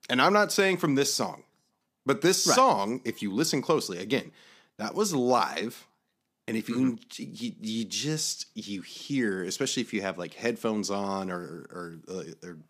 and i'm not saying from this song but this right. song if you listen closely again that was live and if you, mm-hmm. you you just you hear especially if you have like headphones on or or uh, or